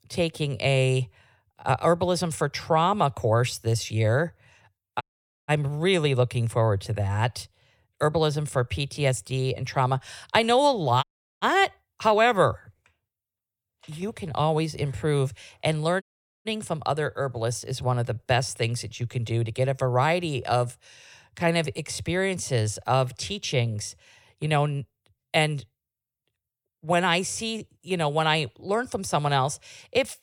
taking a, a herbalism for trauma course this year. I'm really looking forward to that. Herbalism for PTSD and trauma. I know a lot. However, you can always improve. And learning from other herbalists is one of the best things that you can do to get a variety of kind of experiences of teachings, you know. And when I see, you know, when I learn from someone else, if